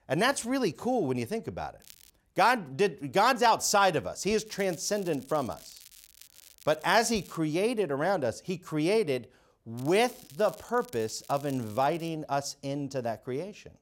And that's really cool when you think about it. God did, God's outside of us. He is transcendent from us. But as He created around us, He created with the purpose of inviting us into that creation.